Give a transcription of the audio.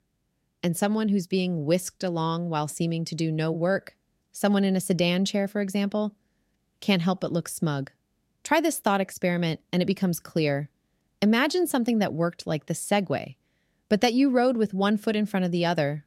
And someone who's being whisked along while seeming to do no work. Someone in a sedan chair, for example, can't help but look smug. Try this thought experiment and it becomes clear. Imagine something that worked like the Segway, but that you rode with one foot in front of the other,